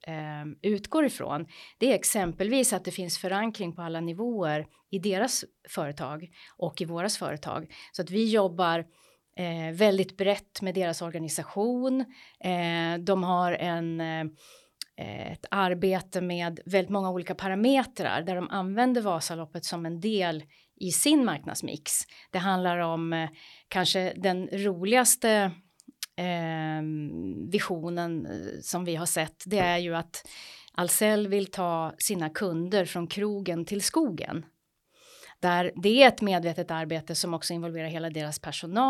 eh, utgår ifrån. Det är exempelvis att det finns förankring på alla nivåer i deras företag och i våras företag så att vi jobbar eh, väldigt brett med deras organisation. Eh, de har en, eh, ett arbete med väldigt många olika parametrar där de använder Vasaloppet som en del i sin marknadsmix. Det handlar om eh, kanske den roligaste eh, visionen eh, som vi har sett. Det är ju att Alcell vill ta sina kunder från krogen till skogen. Där det är ett medvetet arbete som också involverar hela deras